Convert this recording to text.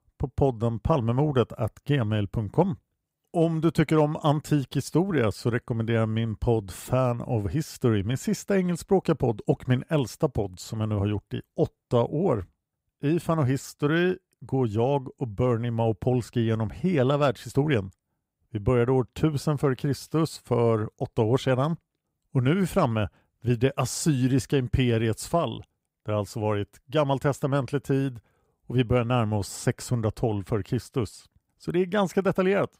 på podden palmemordet gmail.com om du tycker om antik historia så rekommenderar jag min podd Fan of History min sista engelskspråkiga podd och min äldsta podd som jag nu har gjort i åtta år. I Fan of History går jag och Bernie Maupolsky genom hela världshistorien. Vi började år 1000 före Kristus för åtta år sedan och nu är vi framme vid det assyriska imperiets fall. Det har alltså varit gammaltestamentlig tid och vi börjar närma oss 612 före Kristus. Så det är ganska detaljerat